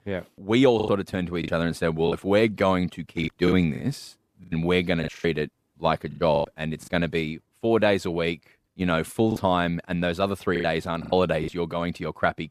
Yeah, We all sort of turned to each other and said, Well, if we're going to keep doing this, then we're going to treat it like a job. And it's going to be four days a week, you know, full time. And those other three days aren't holidays. You're going to your crappy